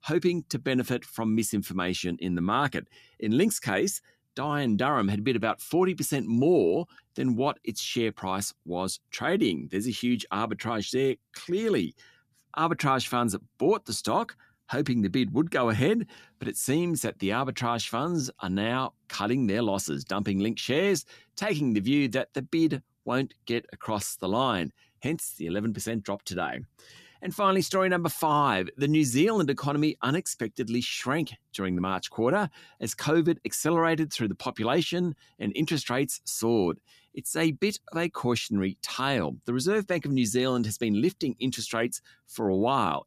hoping to benefit from misinformation in the market. In Link's case, Diane Durham had bid about 40% more than what its share price was trading. There's a huge arbitrage there, clearly. Arbitrage funds bought the stock, hoping the bid would go ahead, but it seems that the arbitrage funds are now cutting their losses, dumping link shares, taking the view that the bid won't get across the line. Hence the 11% drop today. And finally, story number five. The New Zealand economy unexpectedly shrank during the March quarter as COVID accelerated through the population and interest rates soared. It's a bit of a cautionary tale. The Reserve Bank of New Zealand has been lifting interest rates for a while,